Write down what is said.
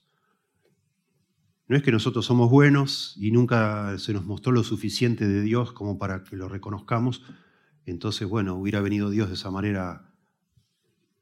No es que nosotros somos buenos y nunca se nos mostró lo suficiente de Dios como para que lo reconozcamos, entonces, bueno, hubiera venido Dios de esa manera